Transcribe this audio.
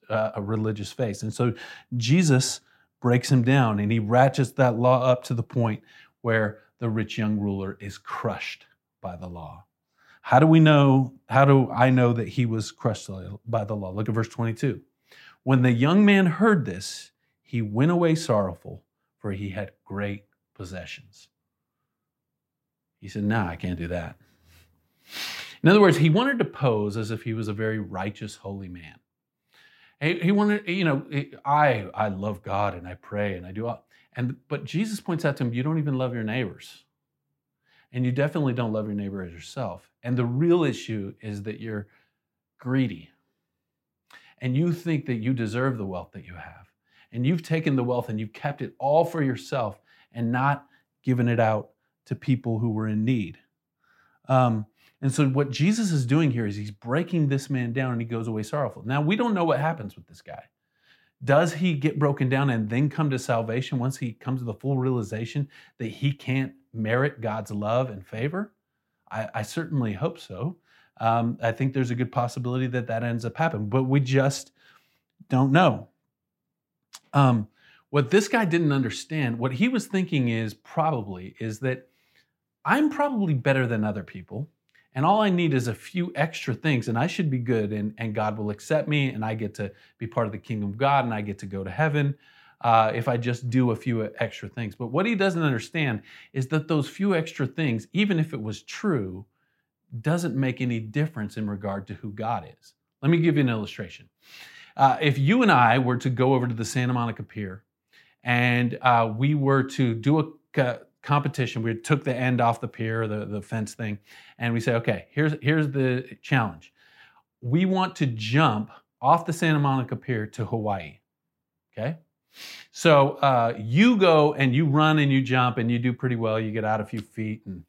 a religious face. And so Jesus breaks him down and he ratchets that law up to the point where the rich young ruler is crushed by the law. How do we know? How do I know that he was crushed by the law? Look at verse twenty-two. When the young man heard this, he went away sorrowful, for he had great possessions. He said, "No, nah, I can't do that." In other words, he wanted to pose as if he was a very righteous, holy man. He wanted, you know, I I love God and I pray and I do all, and but Jesus points out to him, "You don't even love your neighbors." And you definitely don't love your neighbor as yourself. And the real issue is that you're greedy. And you think that you deserve the wealth that you have. And you've taken the wealth and you've kept it all for yourself and not given it out to people who were in need. Um, and so what Jesus is doing here is he's breaking this man down and he goes away sorrowful. Now, we don't know what happens with this guy. Does he get broken down and then come to salvation once he comes to the full realization that he can't? Merit God's love and favor? I, I certainly hope so. Um, I think there's a good possibility that that ends up happening, but we just don't know. Um, what this guy didn't understand, what he was thinking is probably, is that I'm probably better than other people, and all I need is a few extra things, and I should be good, and, and God will accept me, and I get to be part of the kingdom of God, and I get to go to heaven. Uh, if i just do a few extra things but what he doesn't understand is that those few extra things even if it was true doesn't make any difference in regard to who god is let me give you an illustration uh, if you and i were to go over to the santa monica pier and uh, we were to do a c- competition we took the end off the pier the, the fence thing and we say okay here's here's the challenge we want to jump off the santa monica pier to hawaii okay so uh, you go and you run and you jump and you do pretty well. You get out a few feet and